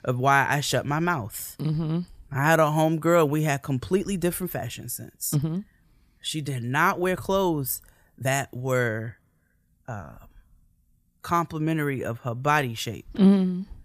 of why I shut my mouth. Mm-hmm. I had a home girl; we had completely different fashion sense. Mm-hmm. She did not wear clothes that were uh complimentary of her body shape mm-hmm.